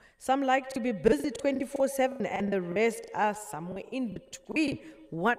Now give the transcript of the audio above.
some like to be busy 24/7 and the rest are somewhere in between